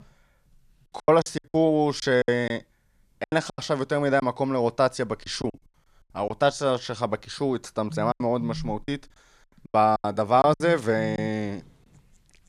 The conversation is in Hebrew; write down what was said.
כל הסיפור הוא שאין לך עכשיו יותר מדי מקום לרוטציה בקישור הרוטציה שלך בקישור הצטמצמה מאוד משמעותית בדבר הזה,